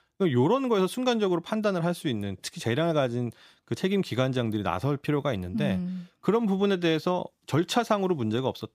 요런 거에서 순간적으로 판단을 할수 있는 특히 재량을 가진 그 책임 기관장들이 나설 필요가 있는데 음. 그런 부분에 대해서 절차상으로 문제가